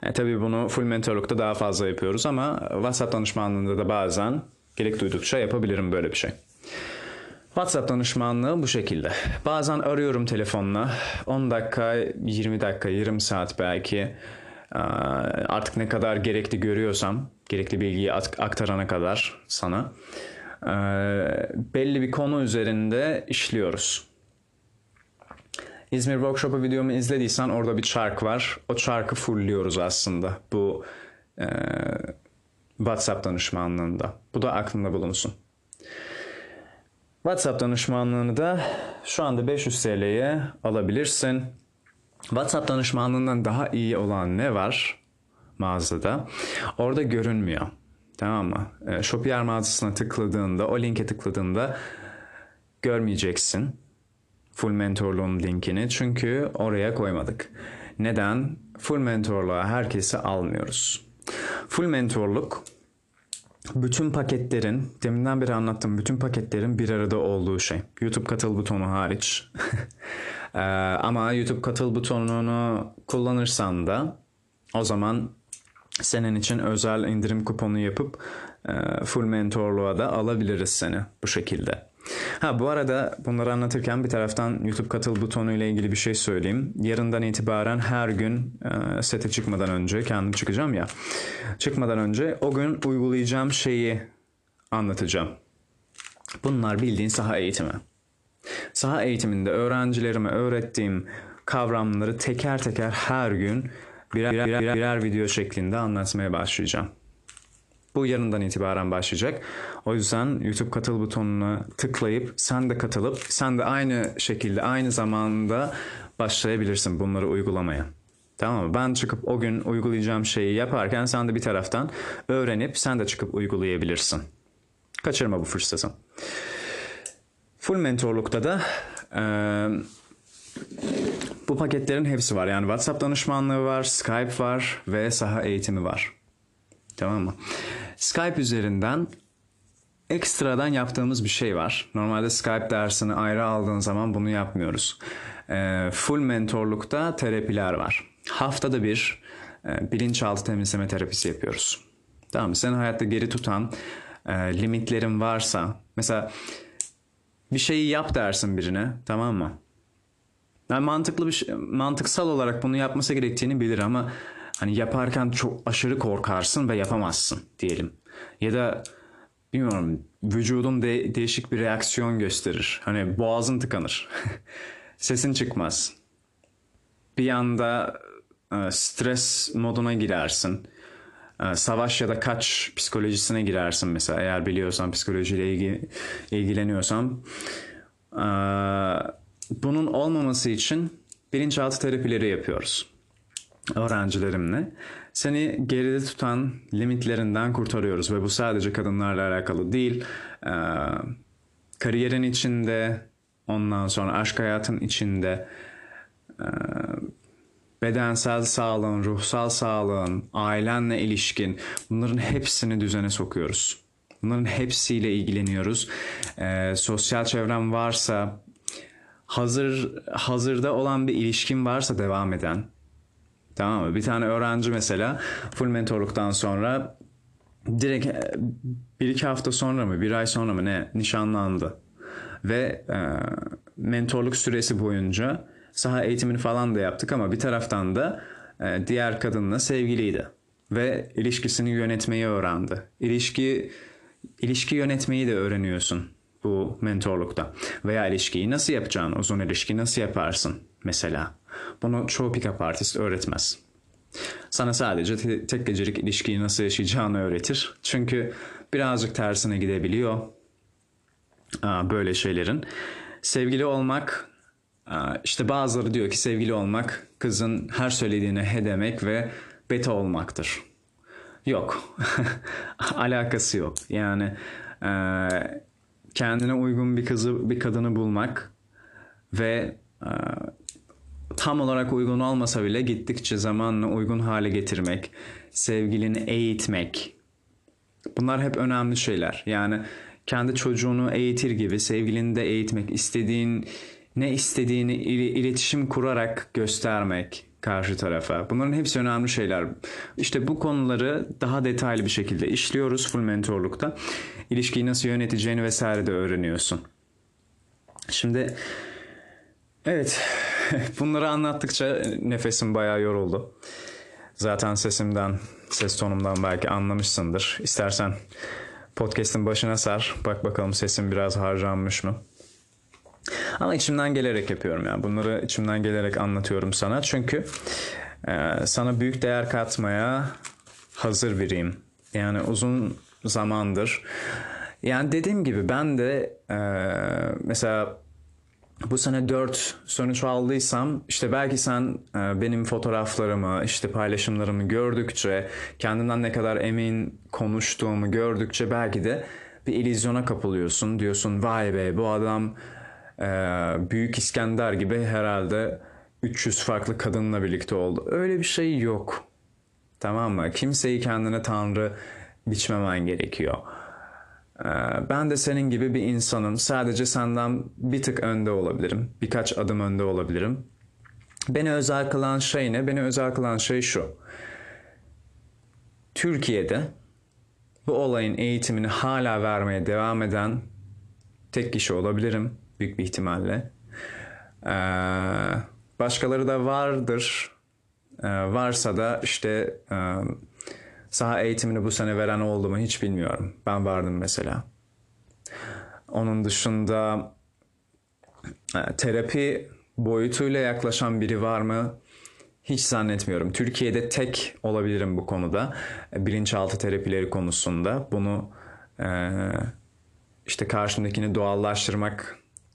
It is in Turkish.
E, tabii bunu full mentorlukta daha fazla yapıyoruz ama WhatsApp danışmanlığında da bazen gerek duydukça yapabilirim böyle bir şey. WhatsApp danışmanlığı bu şekilde. Bazen arıyorum telefonla 10 dakika, 20 dakika, yarım saat belki artık ne kadar gerekli görüyorsam, gerekli bilgiyi aktarana kadar sana belli bir konu üzerinde işliyoruz. İzmir Workshop'u videomu izlediysen orada bir çark var. O çarkı fullüyoruz aslında bu WhatsApp danışmanlığında. Bu da aklında bulunsun. WhatsApp danışmanlığını da şu anda 500 TL'ye alabilirsin. WhatsApp danışmanlığından daha iyi olan ne var mağazada? Orada görünmüyor. Tamam mı? Şopiyer mağazasına tıkladığında, o linke tıkladığında görmeyeceksin full mentorluğun linkini. Çünkü oraya koymadık. Neden? Full mentorluğa herkesi almıyoruz. Full mentorluk... Bütün paketlerin deminden beri anlattım. Bütün paketlerin bir arada olduğu şey. YouTube katıl butonu hariç. e, ama YouTube katıl butonunu kullanırsan da, o zaman senin için özel indirim kuponu yapıp e, full mentorluğa da alabiliriz seni bu şekilde. Ha bu arada bunları anlatırken bir taraftan YouTube katıl butonu ile ilgili bir şey söyleyeyim. Yarından itibaren her gün e, sete çıkmadan önce kendim çıkacağım ya çıkmadan önce o gün uygulayacağım şeyi anlatacağım. Bunlar bildiğin saha eğitimi. Saha eğitiminde öğrencilerime öğrettiğim kavramları teker teker her gün birer video şeklinde anlatmaya başlayacağım. Bu yarından itibaren başlayacak. O yüzden YouTube katıl butonuna tıklayıp sen de katılıp sen de aynı şekilde aynı zamanda başlayabilirsin bunları uygulamaya. Tamam mı? Ben çıkıp o gün uygulayacağım şeyi yaparken sen de bir taraftan öğrenip sen de çıkıp uygulayabilirsin. Kaçırma bu fırsatı. Full mentorlukta da e, bu paketlerin hepsi var. Yani WhatsApp danışmanlığı var, Skype var ve saha eğitimi var. Tamam mı? Skype üzerinden ekstradan yaptığımız bir şey var. Normalde Skype dersini ayrı aldığın zaman bunu yapmıyoruz. E, full mentorlukta terapiler var haftada bir bilinçaltı temizleme terapisi yapıyoruz. Tamam mı? Senin hayatta geri tutan limitlerin varsa. Mesela bir şeyi yap dersin birine tamam mı? Yani mantıklı bir şey, mantıksal olarak bunu yapması gerektiğini bilir ama hani yaparken çok aşırı korkarsın ve yapamazsın diyelim. Ya da bilmiyorum vücudum de değişik bir reaksiyon gösterir. Hani boğazın tıkanır. Sesin çıkmaz. Bir anda stres moduna girersin. Savaş ya da kaç psikolojisine girersin mesela eğer biliyorsan psikolojiyle ilgi, ilgileniyorsam. Bunun olmaması için bilinçaltı terapileri yapıyoruz öğrencilerimle. Seni geride tutan limitlerinden kurtarıyoruz ve bu sadece kadınlarla alakalı değil. Kariyerin içinde, ondan sonra aşk hayatın içinde Bedensel sağlığın, ruhsal sağlığın, ailenle ilişkin, bunların hepsini düzene sokuyoruz. Bunların hepsiyle ilgileniyoruz. Ee, sosyal çevrem varsa, hazır hazırda olan bir ilişkin varsa devam eden. Tamam mı? Bir tane öğrenci mesela, full mentorluktan sonra direkt bir iki hafta sonra mı, bir ay sonra mı ne nişanlandı ve e, mentorluk süresi boyunca. Saha eğitimini falan da yaptık ama bir taraftan da diğer kadınla sevgiliydi. Ve ilişkisini yönetmeyi öğrendi. İlişki ilişki yönetmeyi de öğreniyorsun bu mentorlukta. Veya ilişkiyi nasıl yapacağını, uzun ilişki nasıl yaparsın mesela. Bunu çoğu pika artist öğretmez. Sana sadece te- tek gecelik ilişkiyi nasıl yaşayacağını öğretir. Çünkü birazcık tersine gidebiliyor Aa, böyle şeylerin. Sevgili olmak... İşte bazıları diyor ki sevgili olmak kızın her söylediğini he demek ve beta olmaktır. Yok. Alakası yok. Yani kendine uygun bir kızı, bir kadını bulmak ve tam olarak uygun olmasa bile gittikçe zamanla uygun hale getirmek, sevgilini eğitmek. Bunlar hep önemli şeyler. Yani kendi çocuğunu eğitir gibi sevgilini de eğitmek istediğin ne istediğini iletişim kurarak göstermek karşı tarafa. Bunların hepsi önemli şeyler. İşte bu konuları daha detaylı bir şekilde işliyoruz full mentorlukta. İlişkiyi nasıl yöneteceğini vesaire de öğreniyorsun. Şimdi, evet, bunları anlattıkça nefesim bayağı yoruldu. Zaten sesimden, ses tonumdan belki anlamışsındır. İstersen podcastin başına sar. Bak bakalım sesim biraz harcanmış mı? Ama içimden gelerek yapıyorum ya. Yani. Bunları içimden gelerek anlatıyorum sana. Çünkü sana büyük değer katmaya hazır biriyim. Yani uzun zamandır. Yani dediğim gibi ben de mesela bu sene dört sonuç aldıysam işte belki sen benim fotoğraflarımı, işte paylaşımlarımı gördükçe, kendinden ne kadar emin konuştuğumu gördükçe belki de bir illüzyona kapılıyorsun. Diyorsun vay be bu adam Büyük İskender gibi herhalde 300 farklı kadınla birlikte oldu. Öyle bir şey yok, tamam mı? Kimseyi kendine tanrı biçmemen gerekiyor. Ben de senin gibi bir insanım. Sadece senden bir tık önde olabilirim, birkaç adım önde olabilirim. Beni özel kılan şey ne? Beni özel kılan şey şu. Türkiye'de bu olayın eğitimini hala vermeye devam eden tek kişi olabilirim büyük bir ihtimalle. Başkaları da vardır, varsa da işte sağ eğitimini bu sene veren oldu mu hiç bilmiyorum. Ben vardım mesela. Onun dışında terapi boyutuyla yaklaşan biri var mı hiç zannetmiyorum. Türkiye'de tek olabilirim bu konuda bilinçaltı terapileri konusunda. Bunu işte karşımdakini doğallaştırmak